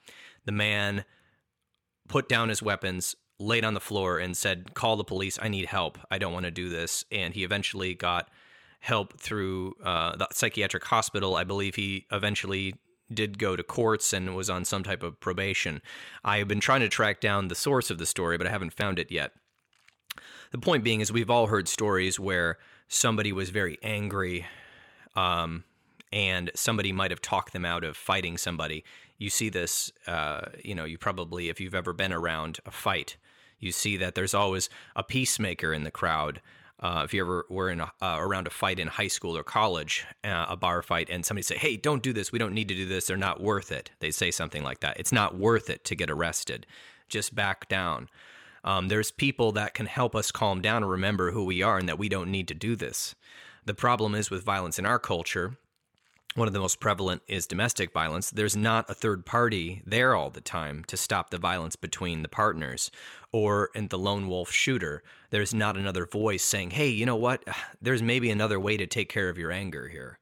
The man put down his weapons, laid on the floor, and said, Call the police. I need help. I don't want to do this. And he eventually got help through uh, the psychiatric hospital. I believe he eventually. Did go to courts and was on some type of probation. I have been trying to track down the source of the story, but I haven't found it yet. The point being is, we've all heard stories where somebody was very angry um, and somebody might have talked them out of fighting somebody. You see this, uh, you know, you probably, if you've ever been around a fight, you see that there's always a peacemaker in the crowd. Uh, if you ever were in a, uh, around a fight in high school or college, uh, a bar fight, and somebody say, "Hey, don't do this. We don't need to do this. They're not worth it." They say something like that. It's not worth it to get arrested. Just back down. Um, there's people that can help us calm down and remember who we are, and that we don't need to do this. The problem is with violence in our culture one of the most prevalent is domestic violence there's not a third party there all the time to stop the violence between the partners or in the lone wolf shooter there's not another voice saying hey you know what there's maybe another way to take care of your anger here